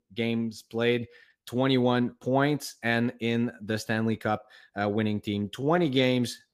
games played 21 points and in the stanley cup uh, winning team 20 games